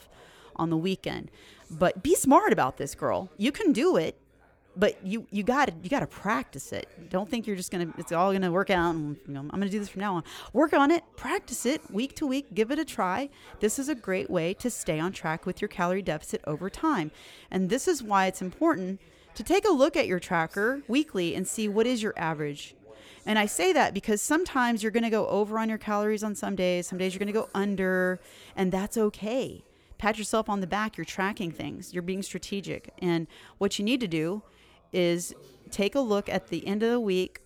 on the weekend. But be smart about this, girl. You can do it, but you you got you got to practice it. Don't think you're just gonna it's all gonna work out. And, you know, I'm gonna do this from now on. Work on it, practice it week to week. Give it a try. This is a great way to stay on track with your calorie deficit over time. And this is why it's important to take a look at your tracker weekly and see what is your average. And I say that because sometimes you're going to go over on your calories on some days. Some days you're going to go under, and that's okay. Pat yourself on the back. You're tracking things. You're being strategic. And what you need to do is take a look at the end of the week.